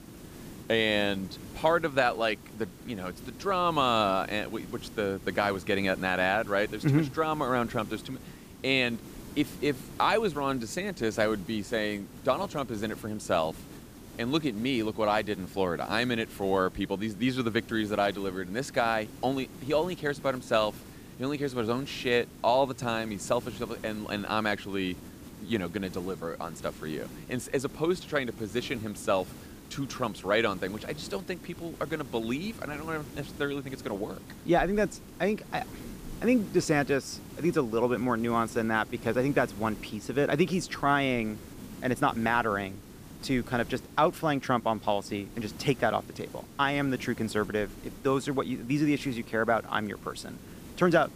and part of that like the you know it's the drama and which the, the guy was getting at in that ad right there's too mm-hmm. much drama around trump there's too much and if if i was ron desantis i would be saying donald trump is in it for himself and look at me look what i did in florida i'm in it for people these these are the victories that i delivered and this guy only he only cares about himself he only cares about his own shit all the time he's selfish and and i'm actually you know, going to deliver on stuff for you. And as opposed to trying to position himself to Trump's right on thing, which I just don't think people are going to believe. And I don't necessarily think it's going to work. Yeah. I think that's, I think, I, I think DeSantis, I think it's a little bit more nuanced than that because I think that's one piece of it. I think he's trying and it's not mattering to kind of just outflank Trump on policy and just take that off the table. I am the true conservative. If those are what you, these are the issues you care about, I'm your person. Turns out